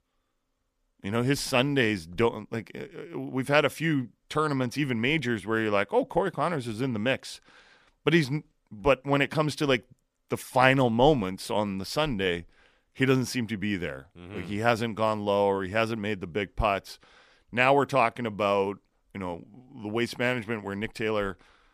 you know. His Sundays don't like. We've had a few tournaments, even majors, where you're like, "Oh, Corey Connors is in the mix," but he's. But when it comes to like the final moments on the Sunday, he doesn't seem to be there. Mm-hmm. Like he hasn't gone low or he hasn't made the big putts. Now we're talking about you know the waste management where Nick Taylor